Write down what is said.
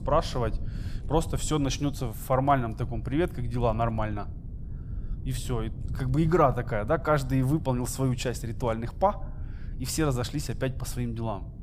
Просто все начнется в формальном таком привет, как дела, нормально. И все, и как бы игра такая, да, каждый выполнил свою часть ритуальных па, и все разошлись опять по своим делам.